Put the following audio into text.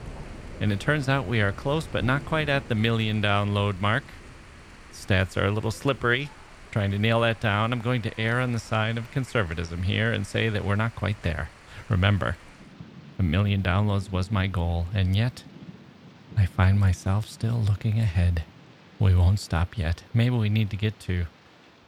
And it turns out we are close, but not quite at the million download mark. Stats are a little slippery, trying to nail that down. I'm going to err on the side of conservatism here and say that we're not quite there. Remember, a million downloads was my goal, and yet I find myself still looking ahead. We won't stop yet. Maybe we need to get to.